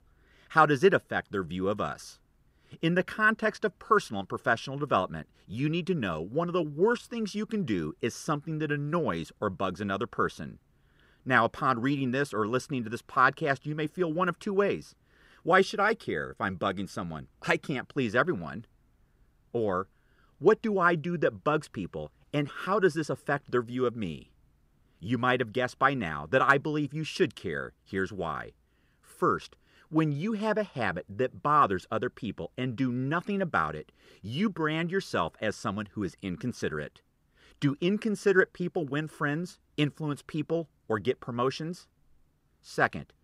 How does it affect their view of us? In the context of personal and professional development, you need to know one of the worst things you can do is something that annoys or bugs another person. Now, upon reading this or listening to this podcast, you may feel one of two ways. Why should I care if I'm bugging someone? I can't please everyone. Or, what do I do that bugs people, and how does this affect their view of me? You might have guessed by now that I believe you should care. Here's why. First, when you have a habit that bothers other people and do nothing about it, you brand yourself as someone who is inconsiderate. Do inconsiderate people win friends, influence people, or get promotions? Second,